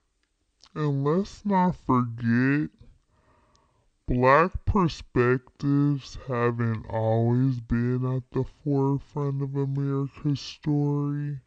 and let's not forget, Black perspectives haven't always been at the forefront of America's story.